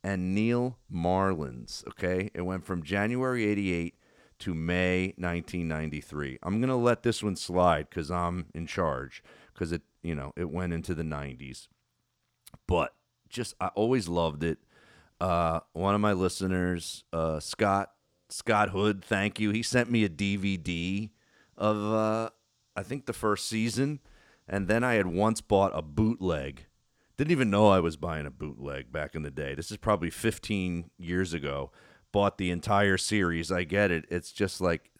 and neil marlin's okay it went from january 88 to may 1993 i'm going to let this one slide because i'm in charge because it you know it went into the 90s but just i always loved it uh, one of my listeners uh, scott scott hood thank you he sent me a dvd of uh, i think the first season and then i had once bought a bootleg didn't even know i was buying a bootleg back in the day this is probably 15 years ago bought the entire series i get it it's just like